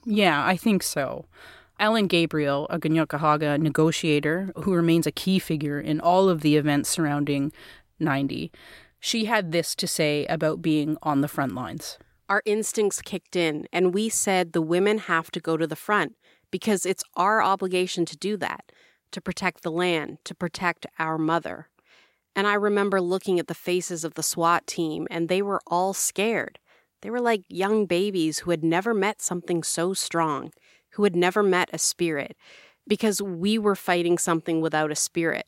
Yeah, I think so. Ellen Gabriel, a Gunyokahaga negotiator who remains a key figure in all of the events surrounding 90, she had this to say about being on the front lines. Our instincts kicked in, and we said the women have to go to the front because it's our obligation to do that to protect the land to protect our mother and i remember looking at the faces of the swat team and they were all scared they were like young babies who had never met something so strong who had never met a spirit because we were fighting something without a